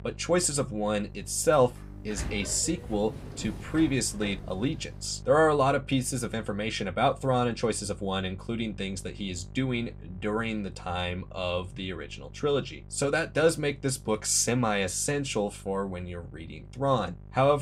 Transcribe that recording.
but choices of one itself is a sequel to previously Allegiance. There are a lot of pieces of information about Thrawn and Choices of One, including things that he is doing during the time of the original trilogy. So that does make this book semi essential for when you're reading Thrawn.